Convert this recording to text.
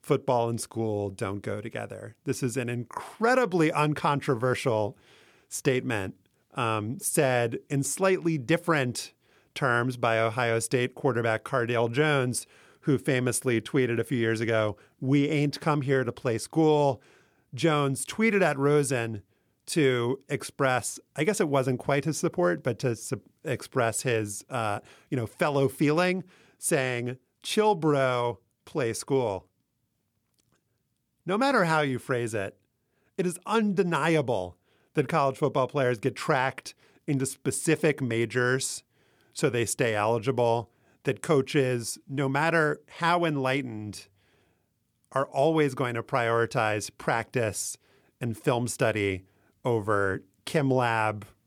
football and school don't go together. This is an incredibly uncontroversial statement um, said in slightly different terms by Ohio State quarterback Cardell Jones, who famously tweeted a few years ago, We ain't come here to play school. Jones tweeted at Rosen, to express, I guess it wasn't quite his support, but to su- express his, uh, you know, fellow feeling, saying, "Chill, bro, play school." No matter how you phrase it, it is undeniable that college football players get tracked into specific majors so they stay eligible. That coaches, no matter how enlightened, are always going to prioritize practice and film study. Over Kim Lab,